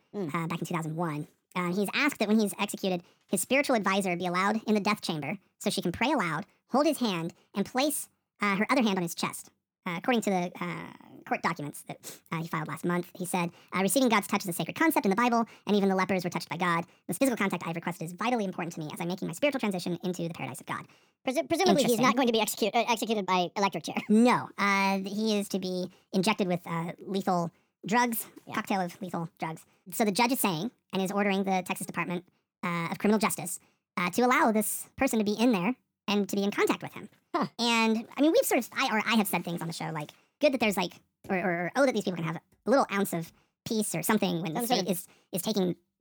mm. uh, back in 2001. Uh, he's asked that when he's executed, his spiritual advisor be allowed in the death chamber so she can pray aloud. Hold his hand and place uh, her other hand on his chest. Uh, according to the uh, court documents that uh, he filed last month, he said, uh, Receiving God's touch is a sacred concept in the Bible, and even the lepers were touched by God. This physical contact I've requested is vitally important to me as I'm making my spiritual transition into the paradise of God. Presum- presumably, he's not going to be execute, uh, executed by electric chair. no. Uh, he is to be injected with uh, lethal drugs, yeah. cocktail of lethal drugs. So the judge is saying and is ordering the Texas Department uh, of Criminal Justice uh, to allow this person to be in there and to be in contact with him and i mean we've sort of i or i have said things on the show like good that there's like or or, or oh that these people can have a little ounce of peace or something when Some the state sort of, is is taking